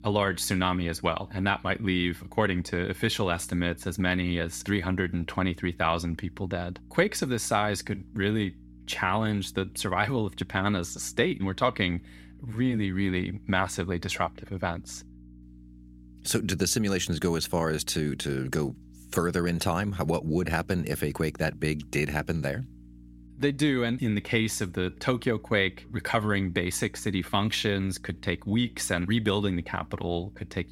a large tsunami as well. And that might leave, according to official estimates, as many as 323,000 people dead. Quakes of this size could really challenge the survival of Japan as a state and we're talking really, really massively disruptive events. So did the simulations go as far as to to go further in time? What would happen if a quake that big did happen there? They do. And in the case of the Tokyo quake, recovering basic city functions could take weeks, and rebuilding the capital could